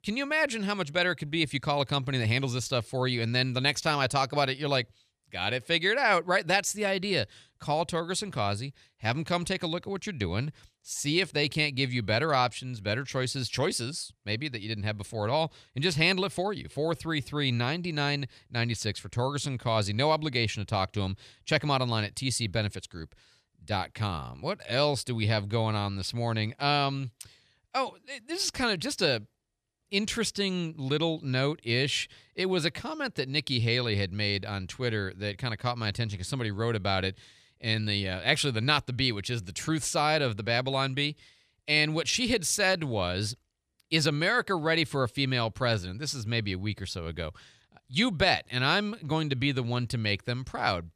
can you imagine how much better it could be if you call a company that handles this stuff for you? And then the next time I talk about it, you're like, Got it figured out, right? That's the idea. Call Torgerson Causey, have them come take a look at what you're doing, see if they can't give you better options, better choices, choices maybe that you didn't have before at all, and just handle it for you. 433 99.96 for Torgerson Causey. No obligation to talk to them. Check them out online at tcbenefitsgroup.com. What else do we have going on this morning? Um Oh, this is kind of just a. Interesting little note, ish. It was a comment that Nikki Haley had made on Twitter that kind of caught my attention because somebody wrote about it in the uh, actually the Not the Bee, which is the truth side of the Babylon Bee, and what she had said was, "Is America ready for a female president?" This is maybe a week or so ago. You bet, and I'm going to be the one to make them proud.